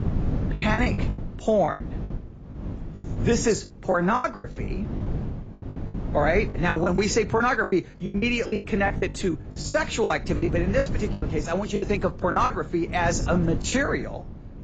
Panic porn. This is pornography. All right. Now, when we say pornography, you immediately connect it to sexual activity. But in this particular case, I want you to think of pornography as a material,